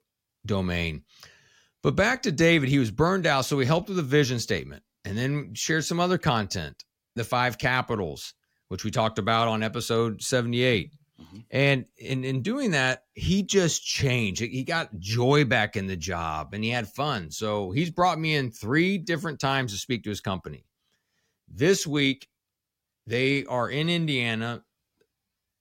domain. But back to David, he was burned out. So we helped with a vision statement and then shared some other content. The Five Capitals, which we talked about on Episode 78. Mm-hmm. And in, in doing that, he just changed. He got joy back in the job and he had fun. So he's brought me in three different times to speak to his company. This week, they are in Indiana.